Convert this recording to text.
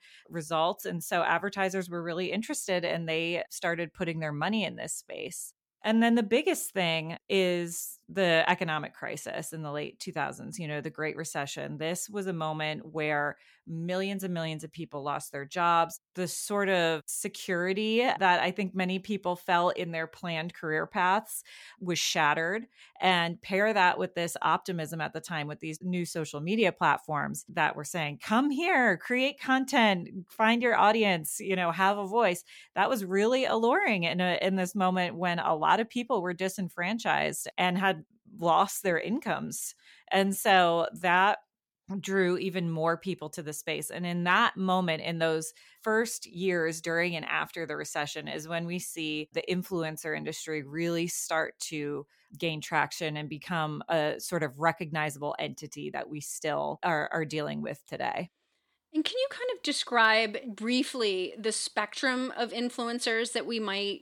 results and so advertisers were really interested and they started putting their money in this space and then the biggest thing is the economic crisis in the late 2000s, you know, the Great Recession. This was a moment where millions and millions of people lost their jobs. The sort of security that I think many people felt in their planned career paths was shattered. And pair that with this optimism at the time with these new social media platforms that were saying, come here, create content, find your audience, you know, have a voice. That was really alluring in, a, in this moment when a lot of people were disenfranchised and had. Lost their incomes. And so that drew even more people to the space. And in that moment, in those first years during and after the recession, is when we see the influencer industry really start to gain traction and become a sort of recognizable entity that we still are, are dealing with today. And can you kind of describe briefly the spectrum of influencers that we might